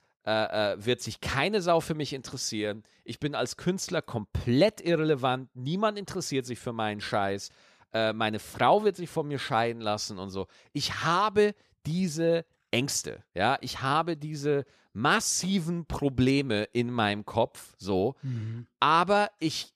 äh, wird sich keine Sau für mich interessieren. Ich bin als Künstler komplett irrelevant. Niemand interessiert sich für meinen Scheiß. Äh, meine Frau wird sich von mir scheiden lassen und so. Ich habe diese Ängste, ja, ich habe diese massiven Probleme in meinem Kopf, so, mhm. aber ich,